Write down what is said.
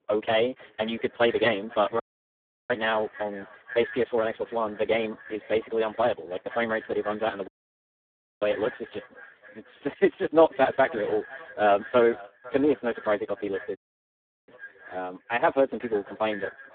okay, and you could play the game. But right now on base PS four and Xbox one, the game is basically unplayable. Like the frame rates that it runs at and the way it looks is just it's it's just not satisfactory at all. Um, so to me, it's no surprise it got delisted. Um, I have heard some people complain that